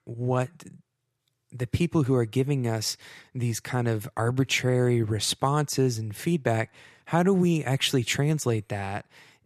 what the people who are giving us these kind of arbitrary responses and feedback, how do we actually translate that